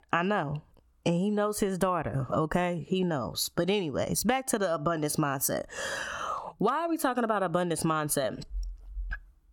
I know. And he knows his daughter. Okay. He knows. But, anyways, back to the abundance mindset. Why are we talking about abundance mindset?